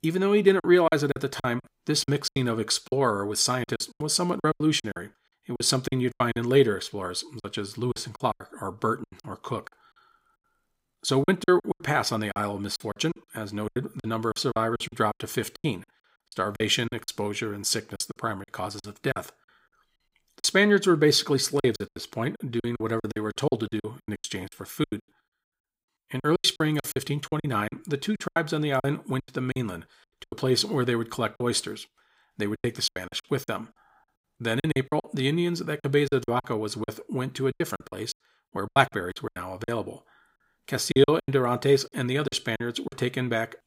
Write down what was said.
Even though he didn't realize it at the time, this mixing of explorer with scientist was somewhat revolutionary. It was something you'd find in later explorers, such as Lewis and Clark, or Burton, or Cook. So winter would pass on the Isle of Misfortune. As noted, the number of survivors would drop to 15, starvation, exposure, and sickness the primary causes of death. The Spaniards were basically slaves at this point, doing whatever they were told to do in exchange for food. In early spring of 1529, the two tribes on the island went to the mainland, to a place where they would collect oysters. They would take the Spanish with them. Then in April, the Indians that Cabeza de Vaca was with went to a different place, where blackberries were now available. Castillo and Durantes and the other Spaniards were taken back